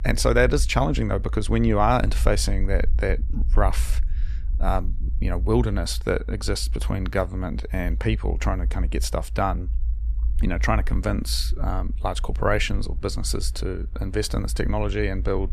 and so that is challenging though, because when you are interfacing that that rough um you know wilderness that exists between government and people trying to kind of get stuff done, you know trying to convince um, large corporations or businesses to invest in this technology and build